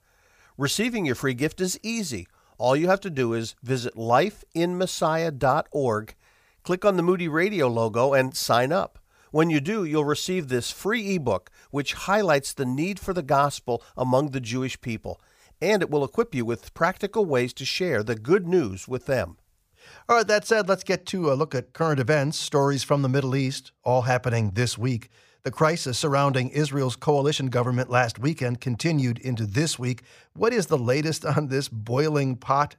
Receiving your free gift is easy. All you have to do is visit lifeinmessiah.org. Click on the Moody Radio logo and sign up. When you do, you'll receive this free ebook, which highlights the need for the gospel among the Jewish people. And it will equip you with practical ways to share the good news with them. All right, that said, let's get to a look at current events, stories from the Middle East, all happening this week. The crisis surrounding Israel's coalition government last weekend continued into this week. What is the latest on this boiling pot,